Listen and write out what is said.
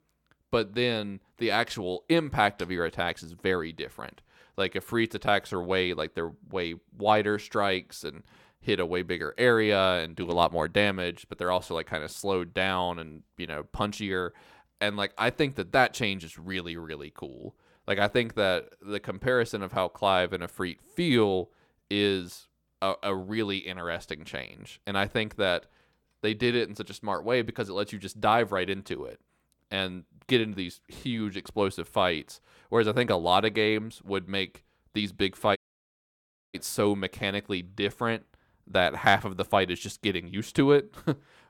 But then the actual impact of your attacks is very different. Like a Freet attacks are way like they're way wider strikes and hit a way bigger area and do a lot more damage. But they're also like kind of slowed down and you know punchier. And like I think that that change is really really cool. Like I think that the comparison of how Clive and a Freet feel is a, a really interesting change. And I think that they did it in such a smart way because it lets you just dive right into it. And get into these huge explosive fights. Whereas I think a lot of games would make these big fights so mechanically different that half of the fight is just getting used to it.